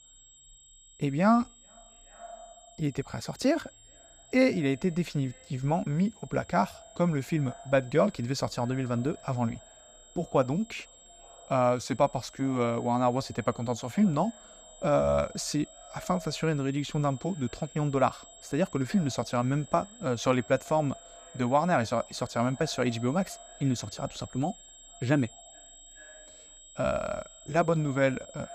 Eh bien, il était prêt à sortir, et il a été définitivement mis au placard, comme le film Bad Girl, qui devait sortir en 2022, avant lui. Pourquoi donc euh, c'est pas parce que euh, Warner Bros. n'était pas content de son film, non. Euh, c'est afin de s'assurer une réduction d'impôts de 30 millions de dollars. C'est-à-dire que le film ne sortira même pas euh, sur les plateformes de Warner. Il sortira même pas sur HBO Max. Il ne sortira tout simplement jamais. Euh, la bonne nouvelle,